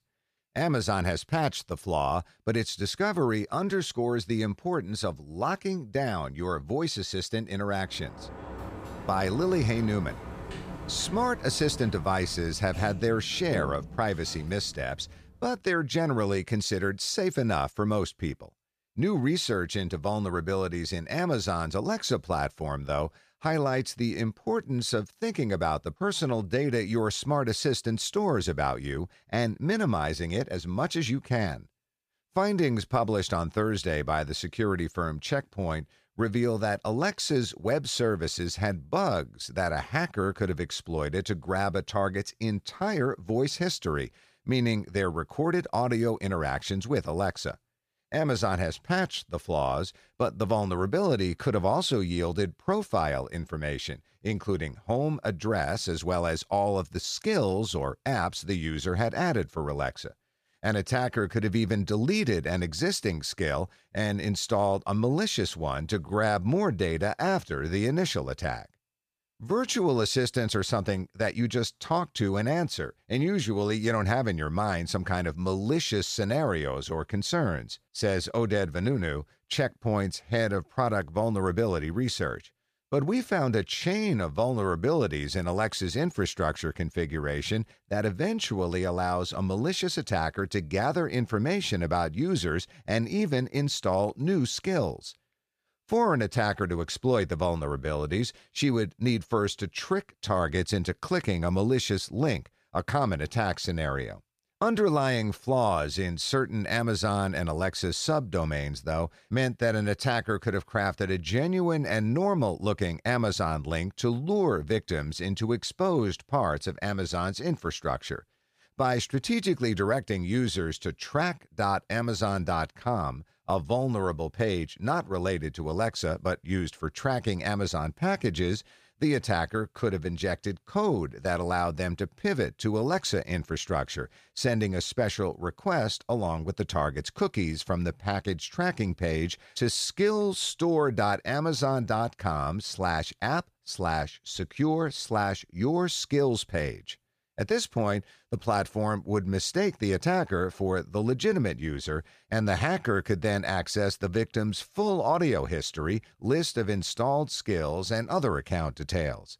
Amazon has patched the flaw, but its discovery underscores the importance of locking down your voice assistant interactions by lily hay newman smart assistant devices have had their share of privacy missteps but they're generally considered safe enough for most people new research into vulnerabilities in amazon's alexa platform though highlights the importance of thinking about the personal data your smart assistant stores about you and minimizing it as much as you can findings published on thursday by the security firm checkpoint Reveal that Alexa's web services had bugs that a hacker could have exploited to grab a target's entire voice history, meaning their recorded audio interactions with Alexa. Amazon has patched the flaws, but the vulnerability could have also yielded profile information, including home address, as well as all of the skills or apps the user had added for Alexa. An attacker could have even deleted an existing skill and installed a malicious one to grab more data after the initial attack. Virtual assistants are something that you just talk to and answer, and usually you don't have in your mind some kind of malicious scenarios or concerns, says Oded Venunu, Checkpoint's head of product vulnerability research. But we found a chain of vulnerabilities in Alexa's infrastructure configuration that eventually allows a malicious attacker to gather information about users and even install new skills. For an attacker to exploit the vulnerabilities, she would need first to trick targets into clicking a malicious link, a common attack scenario. Underlying flaws in certain Amazon and Alexa subdomains, though, meant that an attacker could have crafted a genuine and normal looking Amazon link to lure victims into exposed parts of Amazon's infrastructure. By strategically directing users to track.amazon.com, a vulnerable page not related to Alexa but used for tracking Amazon packages, the attacker could have injected code that allowed them to pivot to alexa infrastructure sending a special request along with the target's cookies from the package tracking page to skillstore.amazon.com slash app secure slash your skills page at this point, the platform would mistake the attacker for the legitimate user, and the hacker could then access the victim's full audio history, list of installed skills, and other account details.